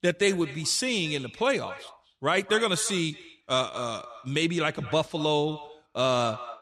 that they would be seeing in the playoffs. Right? They're going to see uh, uh, maybe like a Buffalo. Uh,